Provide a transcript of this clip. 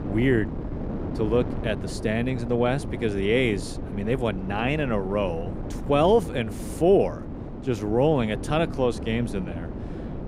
weird to look at the standings in the West because the A's, I mean, they've won nine in a row, 12 and four, just rolling a ton of close games in there.